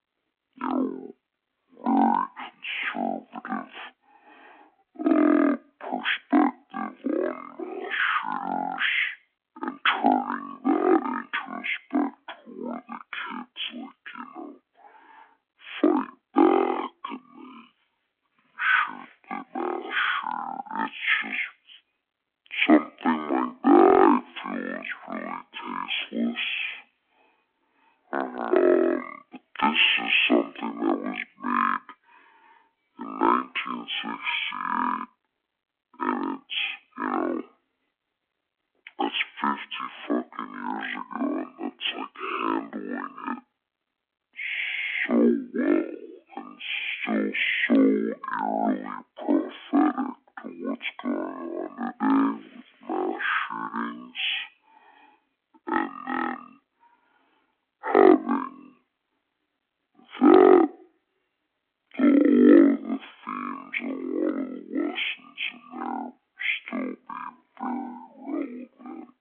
you know very conservative uh, perspective on mass shooters and turning that into a spectacle where the kids, like, you know, fight back and they shoot the mass shooter. It's just something like that I feel is really tasteless. Mm-hmm. Um, but this is something that was made in 1968 and it's, you know, that's 50 fucking years ago and that's like handling it so well and still so eerily prophetic to what's going on today with mass shootings and then having that. The, a lot of the themes and a lot of the lessons in there still be very relevant,